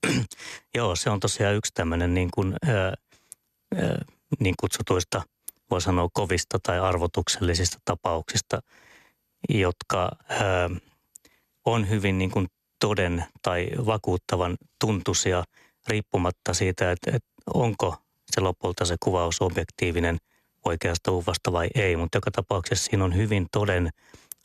joo, se on tosiaan yksi tämmöinen niin, niin kutsutuista, voi sanoa kovista tai arvotuksellisista tapauksista, jotka ää, on hyvin niin kuin toden tai vakuuttavan tuntuisia riippumatta siitä, että, että onko se lopulta se kuvaus objektiivinen oikeasta uuvasta vai ei, mutta joka tapauksessa siinä on hyvin toden